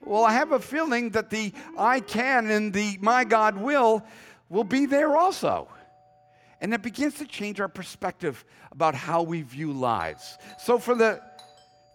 well i have a feeling that the i can and the my god will will be there also and it begins to change our perspective about how we view lives so for the